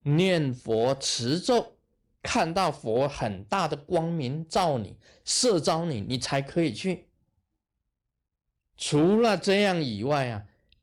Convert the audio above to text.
念佛持咒，看到佛很大的光明照你，射照你，你才可以去。除了这样以外啊